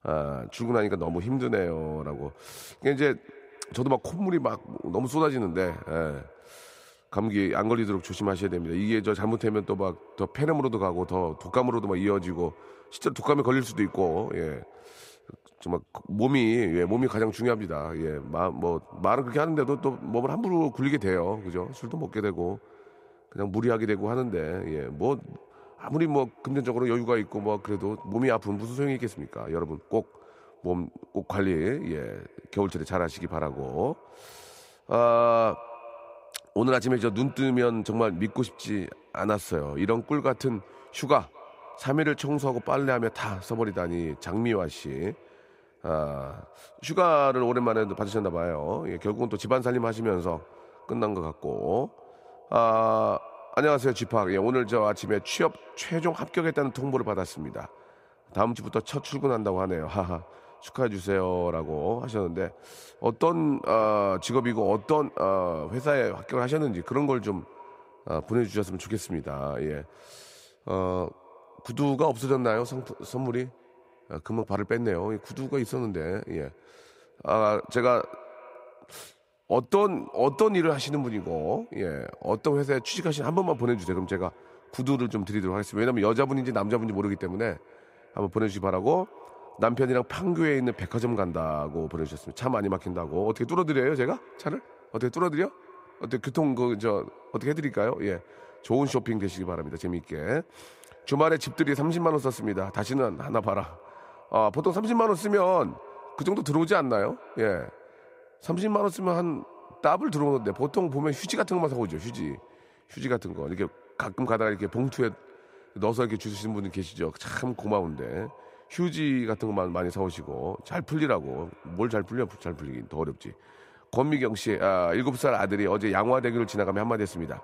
아, 출근하니까 너무 힘드네요, 라고. 그러니까 이제, 저도 막 콧물이 막 너무 쏟아지는데, 예. 감기 안 걸리도록 조심하셔야 됩니다. 이게 잘못되면 또막더 폐렴으로도 가고 더 독감으로도 막 이어지고, 실제로 독감에 걸릴 수도 있고, 예. 정말 몸이, 예, 몸이 가장 중요합니다. 예. 마 뭐, 말은 그렇게 하는데도 또 몸을 함부로 굴리게 돼요. 그죠? 술도 먹게 되고, 그냥 무리하게 되고 하는데, 예. 뭐, 아무리 뭐, 금전적으로 여유가 있고, 뭐, 그래도 몸이 아픈 무슨 소용이 있겠습니까? 여러분, 꼭, 몸, 꼭 관리, 예. 겨울철에 잘 하시기 바라고. 아... 오늘 아침에 저눈 뜨면 정말 믿고 싶지 않았어요. 이런 꿀 같은 휴가. 3일을 청소하고 빨래하며 다 써버리다니, 장미화 씨. 아, 휴가를 오랜만에 받으셨나 봐요. 예, 결국은 또 집안 살림 하시면서 끝난 것 같고. 아, 안녕하세요, 집학. 예, 오늘 저 아침에 취업 최종 합격했다는 통보를 받았습니다. 다음 주부터 첫 출근한다고 하네요. 하하. 축하해 주세요라고 하셨는데 어떤 직업이고 어떤 회사에 합격하셨는지 그런 걸좀 보내주셨으면 좋겠습니다. 예, 어, 구두가 없어졌나요? 상품, 선물이 아, 금방 발을 뺐네요. 구두가 있었는데 예, 아, 제가 어떤 어떤 일을 하시는 분이고 예, 어떤 회사에 취직하신 한 번만 보내주세요. 그럼 제가 구두를 좀 드리도록 하겠습니다. 왜냐하면 여자분인지 남자분인지 모르기 때문에 한번 보내주시기 바라고. 남편이랑 판교에 있는 백화점 간다고 보내주셨습니다. 차 많이 막힌다고. 어떻게 뚫어드려요, 제가? 차를? 어떻게 뚫어드려? 어떻게 교통, 그, 저, 어떻게 해드릴까요? 예. 좋은 쇼핑 되시기 바랍니다. 재밌게. 주말에 집들이 30만원 썼습니다. 다시는 하나 봐라. 아, 보통 30만원 쓰면 그 정도 들어오지 않나요? 예. 30만원 쓰면 한, 따을 들어오는데 보통 보면 휴지 같은 거만 사오죠. 휴지. 휴지 같은 거. 이렇게 가끔 가다가 이렇게 봉투에 넣어서 이렇게 주시는 분들 계시죠. 참 고마운데. 휴지 같은 것만 많이 사오시고 잘 풀리라고 뭘잘 풀려 잘 풀리긴 더 어렵지. 권미경 씨아일살 아들이 어제 양화대교를 지나가며 한마디했습니다